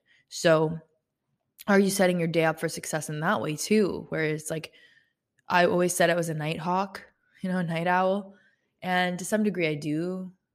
So, are you setting your day up for success in that way, too? Where it's like, I always said I was a night hawk, you know, a night owl. And to some degree, I do